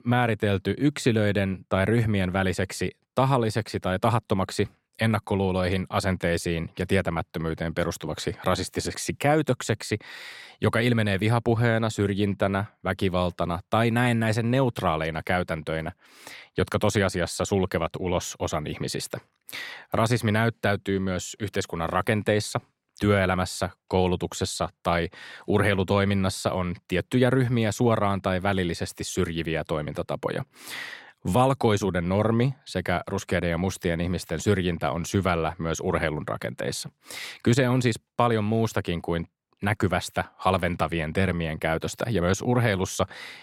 määritelty yksilöiden tai ryhmien väliseksi tahalliseksi tai tahattomaksi ennakkoluuloihin, asenteisiin ja tietämättömyyteen perustuvaksi rasistiseksi käytökseksi, joka ilmenee vihapuheena, syrjintänä, väkivaltana tai näennäisen neutraaleina käytäntöinä, jotka tosiasiassa sulkevat ulos osan ihmisistä. Rasismi näyttäytyy myös yhteiskunnan rakenteissa, Työelämässä, koulutuksessa tai urheilutoiminnassa on tiettyjä ryhmiä suoraan tai välillisesti syrjiviä toimintatapoja. Valkoisuuden normi sekä ruskeiden ja mustien ihmisten syrjintä on syvällä myös urheilun rakenteissa. Kyse on siis paljon muustakin kuin näkyvästä, halventavien termien käytöstä. Ja myös urheilussa